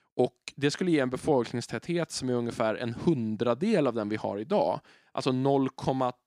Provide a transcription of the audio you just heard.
Och Det skulle ge en befolkningstäthet som är ungefär en hundradel av den vi har idag. Alltså